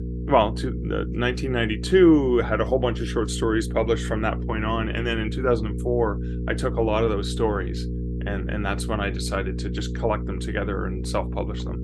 well, to uh, nineteen ninety two, had a whole bunch of short stories published from that point on, and then in two thousand and four, I took a lot of those stories, and and that's when I decided to just collect them together and self publish them.